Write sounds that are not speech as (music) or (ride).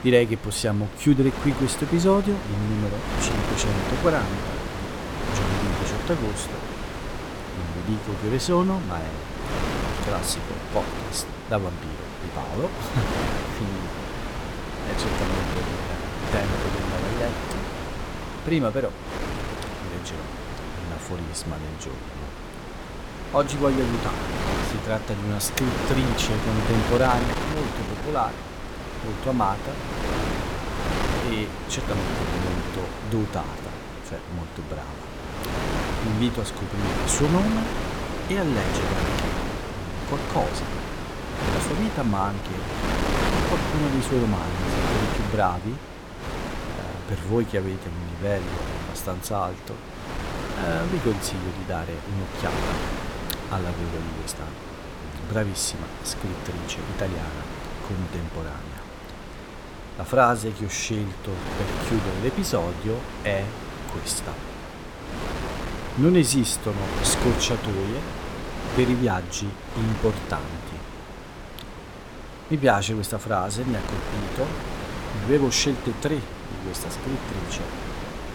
Direi che possiamo chiudere qui questo episodio, il numero 540 di giovedì 18 agosto. Non vi dico che ore sono, ma è il classico podcast da vampiro di Paolo. (ride) Quindi è certamente il tempo di andare a letto. Prima però vi leggerò l'aforisma del giorno. Oggi voglio aiutarvi. Si tratta di una scrittrice contemporanea molto popolare, molto amata eh, e certamente molto dotata, cioè molto brava. Vi invito a scoprire il suo nome e a leggere anche qualcosa della sua vita ma anche qualcuno dei suoi romanzi per i più bravi eh, per voi che avete un livello abbastanza alto eh, vi consiglio di dare un'occhiata al lavoro di questa bravissima scrittrice italiana contemporanea la frase che ho scelto per chiudere l'episodio è questa non esistono scorciatoie per i viaggi importanti. Mi piace questa frase, mi ha colpito. Ne avevo scelte tre di questa scrittrice,